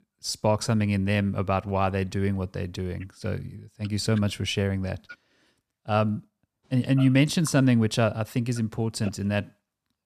spark something in them about why they're doing what they're doing so thank you so much for sharing that um and, and you mentioned something which I, I think is important in that